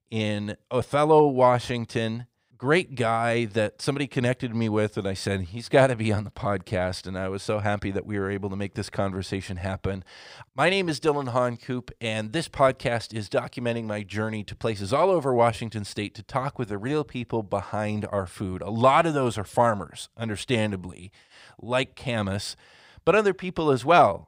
in Othello, Washington. Great guy that somebody connected me with, and I said, he's got to be on the podcast. And I was so happy that we were able to make this conversation happen. My name is Dylan Honkoop, and this podcast is documenting my journey to places all over Washington state to talk with the real people behind our food. A lot of those are farmers, understandably, like Camus, but other people as well.